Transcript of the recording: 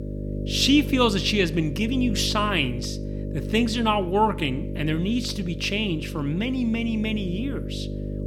She feels that she has been giving you signs. That things are not working and there needs to be change for many, many, many years